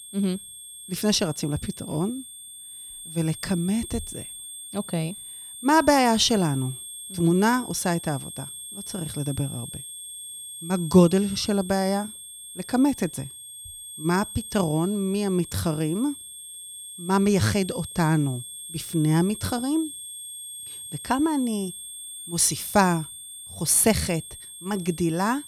לפני שרצים לפתרון, ולכמת את זה. אוקיי. Okay. מה הבעיה שלנו? Mm-hmm. תמונה עושה את העבודה. לא צריך לדבר הרבה. מה גודל של הבעיה? לכמת את זה. מה הפתרון? מי המתחרים? מה מייחד אותנו בפני המתחרים? וכמה אני מוסיפה, חוסכת, מגדילה